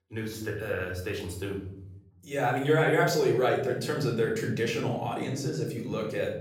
news st- uh, stations do yeah, i mean you're you're absolutely right in terms of their traditional audiences, if you look at